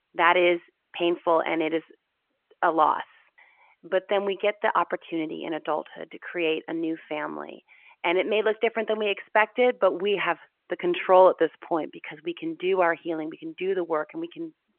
that is painful and it is a loss. But then we get the opportunity in adulthood to create a new family. And it may look different than we expected, but we have the control at this point because we can do our healing. We can do the work and we can